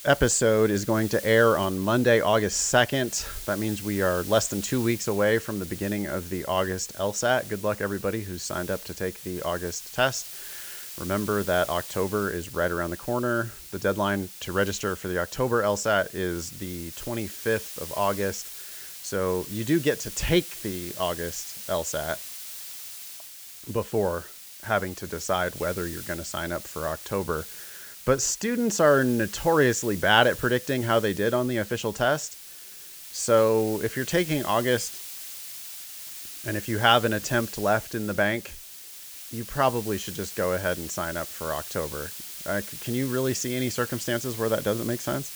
episode is going to air on Monday, August 2nd. That means we are less than 2 weeks away from the beginning of the August LSAT. Good luck everybody who's signed up to take the August test. Remember that October is right around the corner. The deadline to register for the October LSAT is the 25th of August. So, you do get to take the August LSAT before having to decide whether you're going to sign up for October. But students are notoriously bad at predicting how they did on the official test. So if you're taking August and if you have an attempt left in the bank, you probably should just go ahead and sign up for October. Uh, can you really see any circumstances where that doesn't make sense?